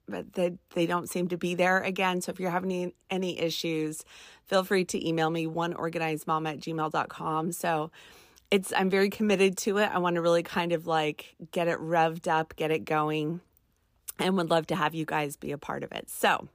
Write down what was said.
but they, they don't seem to be there again. So if you're having any, any issues, feel free to email me, oneorganizedmom at gmail.com. So it's, I'm very committed to it. I want to really kind of like get it revved up, get it going and would love to have you guys be a part of it so